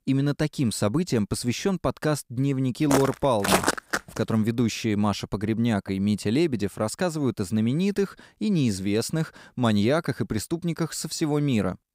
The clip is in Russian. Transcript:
Именно таким событием посвящен подкаст «Дневники Лор Палны», в котором ведущие Маша Погребняка и Митя Лебедев рассказывают о знаменитых и неизвестных маньяках и преступниках со всего мира.